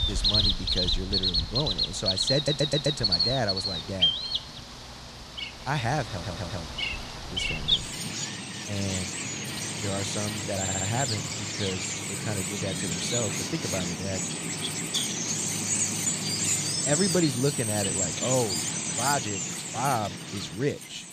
this money because you're literally blowing it. And so I said to my dad, I was like, Dad, I have helped this family, and. There are some that I haven't because they kind of did that to themselves. But think about it, Dad. Everybody's looking at it like, oh, logic, Bob is rich.